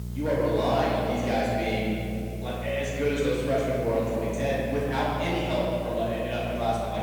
you are relying on these guys being like, as good as those freshmen were in 2010 without any help from a, an upperclassman